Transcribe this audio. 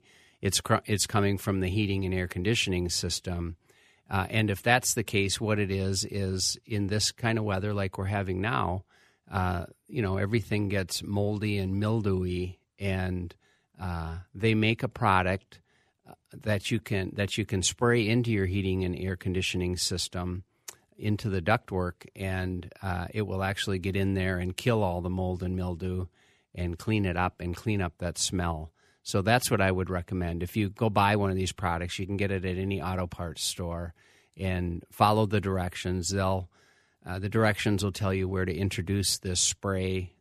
it's, cr- it's coming from the heating and air conditioning system. Uh, and if that's the case, what it is is in this kind of weather like we're having now, uh, you know, everything gets moldy and mildewy, and uh, they make a product that you can, that you can spray into your heating and air conditioning system. Into the ductwork, and uh, it will actually get in there and kill all the mold and mildew, and clean it up and clean up that smell. So that's what I would recommend. If you go buy one of these products, you can get it at any auto parts store, and follow the directions. They'll uh, the directions will tell you where to introduce this spray